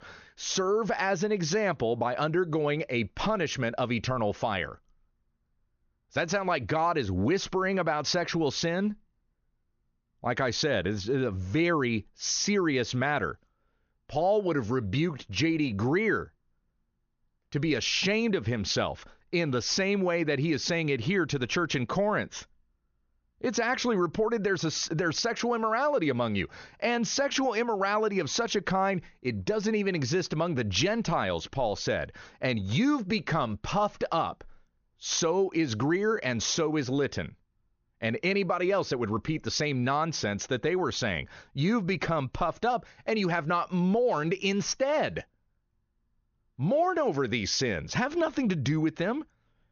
serve as an example by undergoing a punishment of eternal fire. Does that sound like God is whispering about sexual sin? Like I said, it's a very serious matter. Paul would have rebuked J.D. Greer to be ashamed of himself in the same way that he is saying it here to the church in Corinth. It's actually reported there's, a, there's sexual immorality among you. And sexual immorality of such a kind, it doesn't even exist among the Gentiles, Paul said. And you've become puffed up. So is Greer and so is Lytton. And anybody else that would repeat the same nonsense that they were saying. You've become puffed up and you have not mourned instead. Mourn over these sins. Have nothing to do with them.